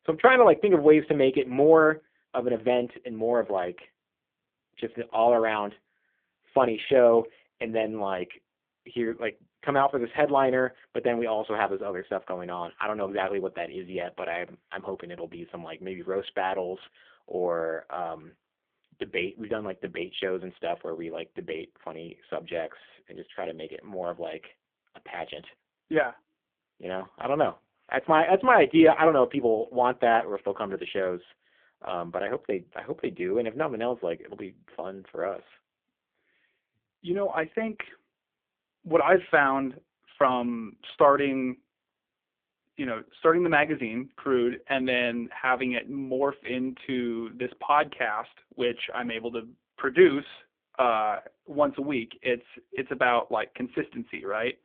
so I'm trying to like think of ways to make it more of an event and more of like just an all around. Funny show and then like here like come out for this headliner, but then we also have this other stuff going on. I don't know exactly what that is yet, but i' I'm, I'm hoping it'll be some like maybe roast battles or um debate we've done like debate shows and stuff where we like debate funny subjects and just try to make it more of like a pageant, yeah, you know I don't know that's my that's my idea I don't know if people want that or if they'll come to the shows um but I hope they I hope they do and if nothing else like it'll be fun for us. You know, I think what I've found from starting, you know, starting the magazine Crude and then having it morph into this podcast, which I'm able to produce uh, once a week, it's it's about like consistency, right,